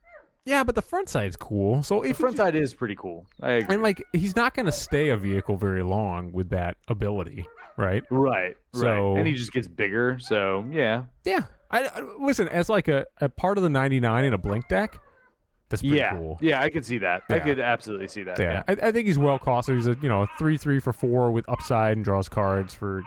yeah, but the front side's cool, so a front side just, is pretty cool, I agree and like he's not gonna stay a vehicle very long with that ability, right right, so, Right. and he just gets bigger, so yeah, yeah i, I listen as like a, a part of the ninety nine in a blink deck. That's pretty yeah. cool. Yeah, I could see that. Yeah. I could absolutely see that. Yeah, yeah. I, I think he's well costed. He's a, you know, a 3 3 for 4 with upside and draws cards for,